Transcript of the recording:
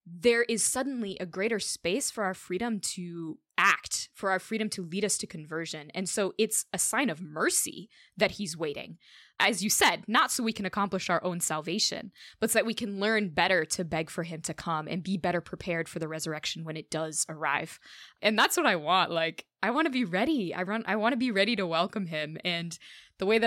there is suddenly a greater space for our freedom to act for our freedom to lead us to conversion. And so it's a sign of mercy that he's waiting. As you said, not so we can accomplish our own salvation, but so that we can learn better to beg for him to come and be better prepared for the resurrection when it does arrive. And that's what I want. Like I want to be ready. I run I want to be ready to welcome him. And the way